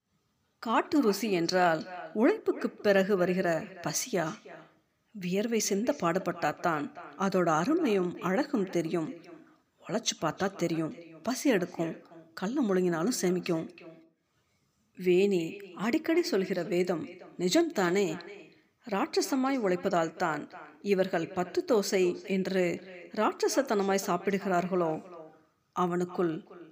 காட்டு ருசி என்றால் உழைப்புக்கு பிறகு வருகிற பசியா வியர்வை சிந்த பாடுபட்டாத்தான் அதோட அருமையும் அழகும் தெரியும் உழைச்சி பார்த்தா தெரியும் பசி எடுக்கும் கள்ள முழுங்கினாலும் சேமிக்கும் வேணி அடிக்கடி சொல்கிற வேதம் நிஜம்தானே ராட்சசமாய் உழைப்பதால்தான் இவர்கள் பத்து தோசை என்று ராட்சசத்தனமாய் சாப்பிடுகிறார்களோ அவனுக்குள்